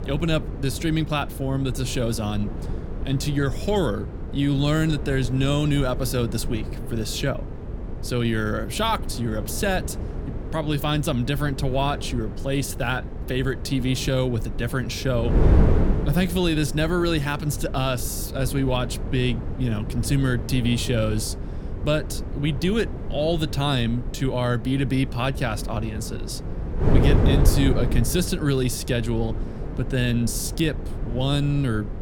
You open up the streaming platform that the show's on, and to your horror, you learn that there's no new episode this week for this show. So you're shocked, you're upset, you probably find something different to watch, you replace that. Favorite TV show with a different show. Now, thankfully, this never really happens to us as we watch big, you know, consumer TV shows, but we do it all the time to our B2B podcast audiences. We get into a consistent release schedule, but then skip one or